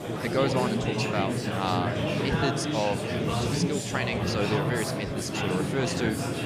it goes on and talks about uh, methods of mental skills training. So, there are various methods it sort of refers to.